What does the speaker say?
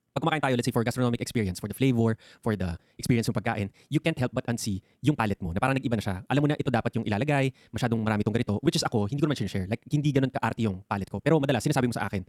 pag kumakain tayo, let's say, for gastronomic experience, for the flavor, for the experience ng pagkain, you can't help but unsee yung palette mo na parang nag-iba na siya. Alam mo na, ito dapat yung ilalagay, masyadong marami tong ganito, which is ako, hindi ko naman share Like, hindi ganun ka-arty yung palette ko. Pero madalas, sinasabi mo sa akin